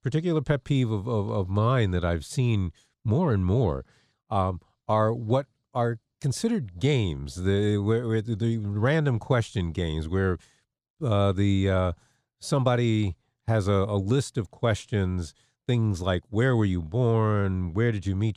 pet peeve of, of, of mine that I've seen more and more um, are what are considered games the, the, the random question games where uh, the uh, somebody has a, a list of questions things like where were you born where did you